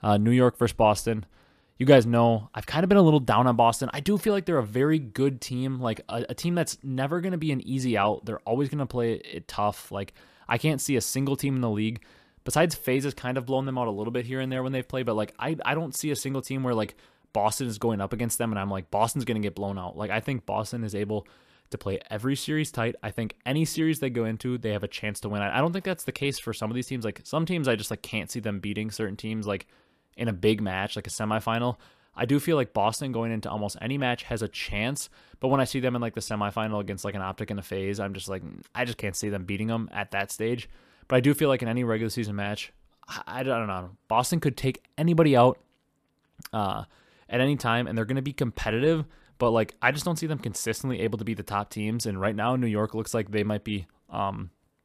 Uh, New York versus Boston. You guys know I've kind of been a little down on Boston. I do feel like they're a very good team. Like a, a team that's never gonna be an easy out. They're always gonna play it tough. Like I can't see a single team in the league. Besides has kind of blown them out a little bit here and there when they've played. But like I I don't see a single team where like Boston is going up against them, and I'm like, Boston's going to get blown out. Like, I think Boston is able to play every series tight. I think any series they go into, they have a chance to win. I don't think that's the case for some of these teams. Like some teams, I just like can't see them beating certain teams. Like in a big match, like a semifinal, I do feel like Boston going into almost any match has a chance. But when I see them in like the semifinal against like an optic in the phase, I'm just like, I just can't see them beating them at that stage. But I do feel like in any regular season match, I don't know, Boston could take anybody out. uh at any time, and they're going to be competitive, but like I just don't see them consistently able to be the top teams. And right now, New York looks like they might be um,